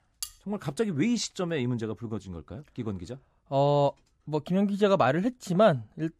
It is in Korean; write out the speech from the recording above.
정말 갑자기 왜이 시점에 이 문제가 불거진 걸까요? 기건 기자? 어... 뭐 김현 기자가 말을 했지만